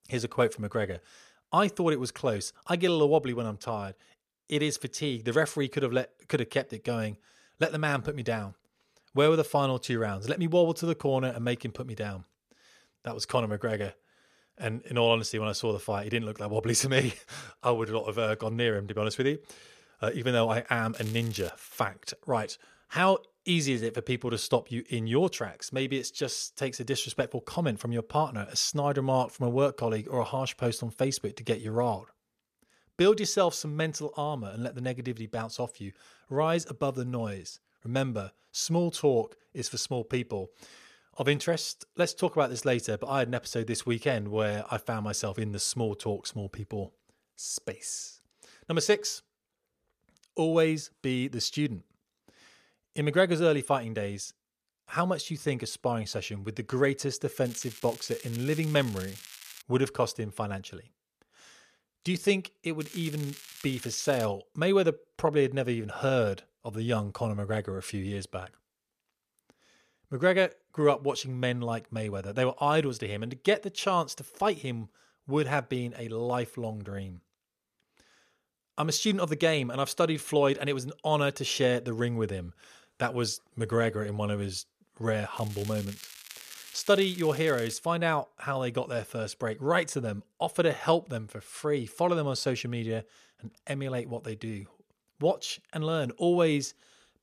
here's a quote from mcgregor I thought it was close. I get a little wobbly when I'm tired. It is fatigue. The referee could have let could have kept it going. Let the man put me down. Where were the final two rounds? Let me wobble to the corner and make him put me down. That was Conor McGregor. And in all honesty, when I saw the fight, he didn't look that wobbly to me. I would not have uh, gone near him to be honest with you, uh, even though I am a ninja. Fact right? How? easy is it for people to stop you in your tracks maybe it just takes a disrespectful comment from your partner a snide remark from a work colleague or a harsh post on facebook to get you out build yourself some mental armor and let the negativity bounce off you rise above the noise remember small talk is for small people of interest let's talk about this later but i had an episode this weekend where i found myself in the small talk small people space number six always be the student in McGregor's early fighting days, how much do you think a sparring session with the greatest offensive boxer in living memory would have cost him financially? Do you think it would even be for sale? Mayweather probably had never even heard of the young Conor McGregor a few years back. McGregor grew up watching men like Mayweather. They were idols to him, and to get the chance to fight him would have been a lifelong dream. I'm a student of the game, and I've studied Floyd, and it was an honour to share the ring with him that was mcgregor in one of his rare humble moments study your heroes find out how they got their first break write to them offer to help them for free follow them on social media and emulate what they do watch and learn always